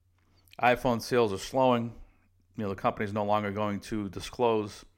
iPhone sales are slowing, you know, the company's no longer going to disclose